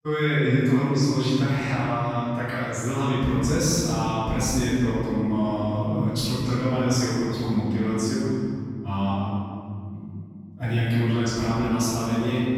to je, je to veľmi zložité, ale taká zdlhavý proces a presne je to o tom, treba mať asi obrovskú motiváciu a, a nejaké možno aj správne nastavenie.